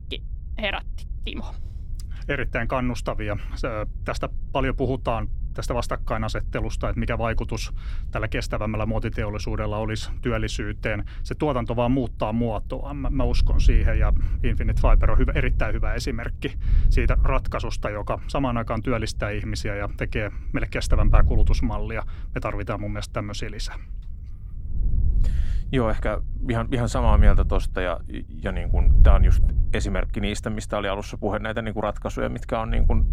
herätti, Timo? Erittäin kannustavia. Tästä paljon puhutaan, tästä vastakkainasettelusta, että mikä vaikutus tällä kestävämmällä muotiteollisuudella olisi työllisyyteen. Se tuotanto vaan muuttaa muotoa, mä uskon siihen ja Infinite Fiber on hyvä, erittäin hyvä esimerkki siitä ratkaisusta, joka samaan aikaan työllistää ihmisiä ja tekee meille kestävämpää kulutusmallia. Me tarvitaan mun mielestä tämmöisiä lisää. Joo, ehkä ihan, ihan samaa mieltä tuosta ja, ja niin tämä on just esimerkki niistä, mistä oli alussa puhe, näitä niin kuin ratkaisuja, mitkä on niin kuin